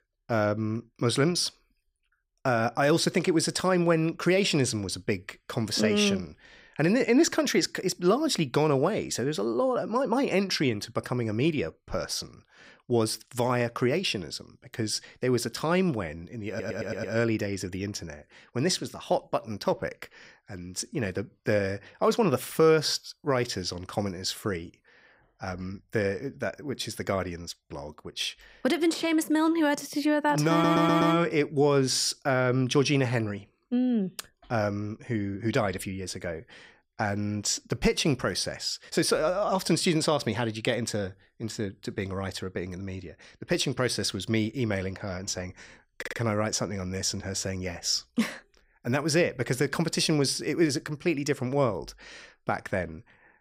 um, Muslims. Uh, I also think it was a time when creationism was a big conversation, mm. and in th- in this country, it's, it's largely gone away. So there's a lot. Of my, my entry into becoming a media person was via creationism because there was a time when, in the early days of the internet, when this was the hot button topic, and you know the the I was one of the first writers on comment is free. Um, the, that, which is the Guardian's blog, which. Would have been Seamus Milne who edited you at that time? No, it was um, Georgina Henry, mm. um, who who died a few years ago. And the pitching process so, so uh, often students ask me, how did you get into, into to being a writer or being in the media? The pitching process was me emailing her and saying, can I write something on this? And her saying, yes. and that was it, because the competition was, it was a completely different world back then.